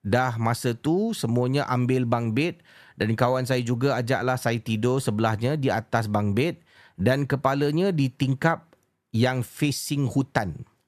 Dah masa tu semuanya ambil bang bed. Dan kawan saya juga ajaklah saya tidur sebelahnya di atas bang bed. Dan kepalanya di tingkap yang facing hutan.